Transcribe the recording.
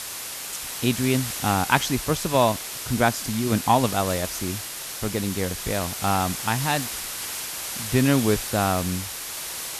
Adrian, uh, actually, first of all, congrats to you and all of LAFC for getting Gareth Bale. Um, I had dinner with um,